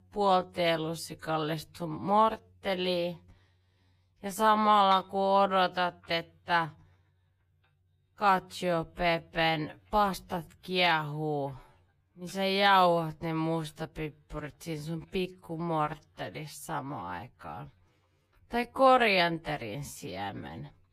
puolteen mortteliin ja samalla kun odotat, että katsio pepen pastat kiehuu, niin sä jauhat ne musta pippurit siinä sun pikku samaan aikaan. Tai korianterin siemen.